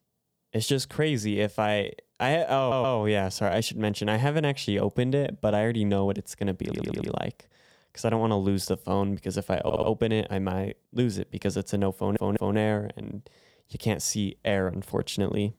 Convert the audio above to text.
it's just crazy. If I I oh yeah sorry I should mention I haven't actually opened it, but I already know what it's gonna be like because I don't want to lose the phone. Because if I open it, I might lose it because it's a no phone air, and you can't see air. Unfortunately,